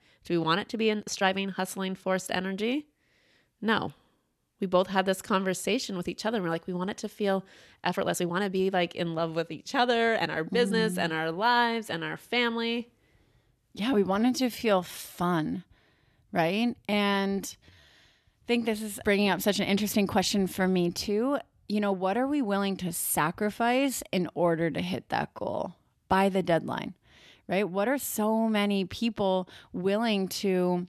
Do we want it to be in striving, hustling, forced energy? No. We both had this conversation with each other. And we're like, we want it to feel effortless. We want to be like in love with each other, and our business, mm. and our lives, and our family. Yeah, we want it to feel fun, right? And I think this is bringing up such an interesting question for me too. You know, what are we willing to sacrifice in order to hit that goal by the deadline? right what are so many people willing to